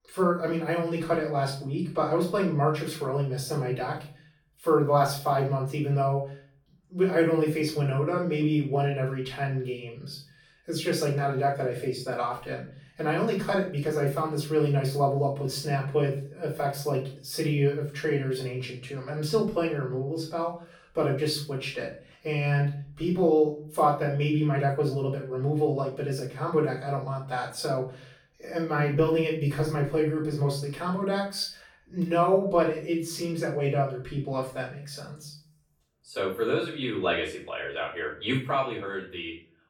for I mean, I only cut it last week, but I was playing March of Swirling Mist in my deck for the last five months, even though i would only face winoda maybe one in every 10 games it's just like not a deck that i face that often and i only cut it because i found this really nice level up with snap with effects like city of traders and ancient tomb i'm still playing a removal spell but i've just switched it and people thought that maybe my deck was a little bit removal like but as a combo deck i don't want that so am i building it because my playgroup is mostly combo decks no but it seems that way to other people if that makes sense so, for those of you legacy players out here, you've probably heard the